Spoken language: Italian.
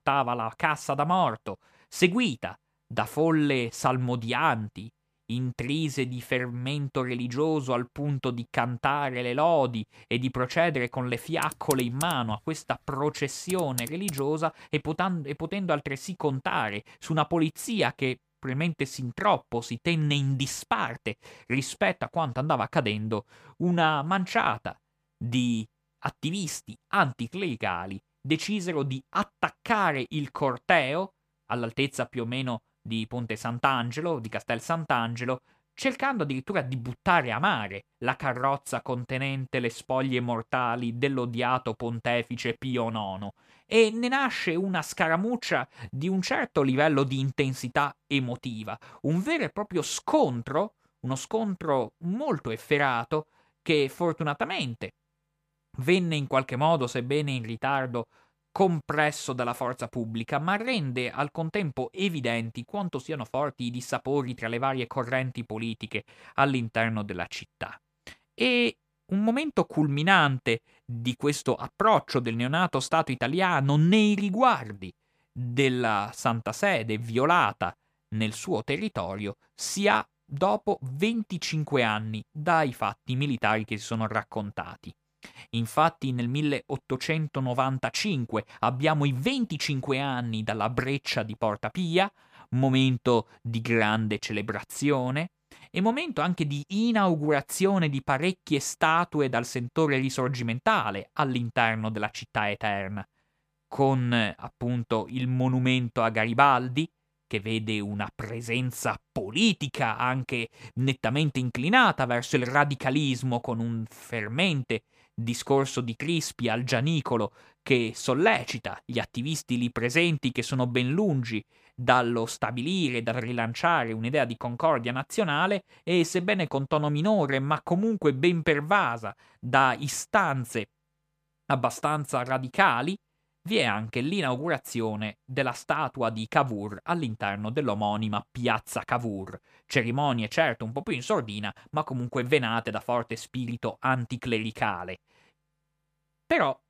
la cassa da morto, seguita da folle salmodianti. Intrise di fermento religioso al punto di cantare le lodi e di procedere con le fiaccole in mano a questa processione religiosa e, potan- e potendo altresì contare su una polizia che, probabilmente sin troppo, si tenne in disparte rispetto a quanto andava accadendo. Una manciata di attivisti anticlericali decisero di attaccare il corteo all'altezza più o meno. Di Ponte Sant'Angelo, di Castel Sant'Angelo, cercando addirittura di buttare a mare la carrozza contenente le spoglie mortali dell'odiato pontefice Pio IX. E ne nasce una scaramuccia di un certo livello di intensità emotiva, un vero e proprio scontro, uno scontro molto efferato, che fortunatamente venne in qualche modo, sebbene in ritardo, compresso dalla forza pubblica, ma rende al contempo evidenti quanto siano forti i dissapori tra le varie correnti politiche all'interno della città. E un momento culminante di questo approccio del neonato Stato italiano nei riguardi della santa sede violata nel suo territorio si ha dopo 25 anni dai fatti militari che si sono raccontati. Infatti nel 1895 abbiamo i 25 anni dalla breccia di Porta Pia, momento di grande celebrazione e momento anche di inaugurazione di parecchie statue dal sentore risorgimentale all'interno della città eterna, con appunto il monumento a Garibaldi che vede una presenza politica anche nettamente inclinata verso il radicalismo con un fermente discorso di Crispi al Gianicolo, che sollecita gli attivisti lì presenti che sono ben lungi dallo stabilire, dal rilanciare un'idea di concordia nazionale, e sebbene con tono minore, ma comunque ben pervasa da istanze abbastanza radicali, vi è anche l'inaugurazione della statua di Cavour all'interno dell'omonima Piazza Cavour. Cerimonie certo un po' più in sordina, ma comunque venate da forte spirito anticlericale. Però